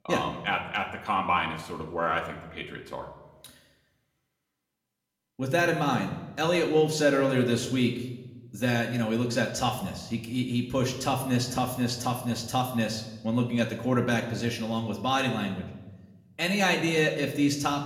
um, yeah. at, at the combine and sort of where I think the Patriots are. With that in mind, Elliot Wolf said earlier this week that, you know, he looks at toughness. He, he, he pushed toughness, toughness, toughness, toughness. When looking at the quarterback position, along with body language, any idea if these top